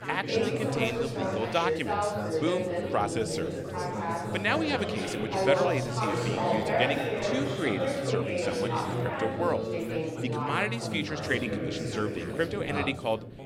actually contained the legal documents. Boom, process served. But now we have a case in which a federal agency is being accused of getting too creative in serving someone in the crypto world. The Commodities Futures Trading Commission served a crypto entity called